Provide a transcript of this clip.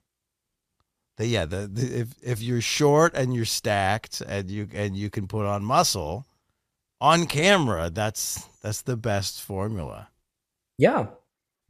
that, yeah, the yeah the if if you're short and you're stacked and you and you can put on muscle on camera that's that's the best formula yeah